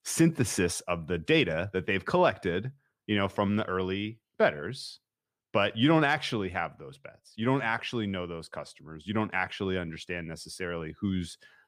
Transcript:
synthesis of the data that they've collected you know from the early bettors but you don't actually have those bets you don't actually know those customers you don't actually understand necessarily who's